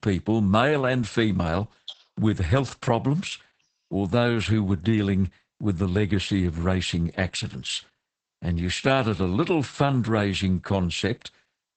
people, male and female, with health problems or those who were dealing with the legacy of racing accidents. And you started a little fundraising concept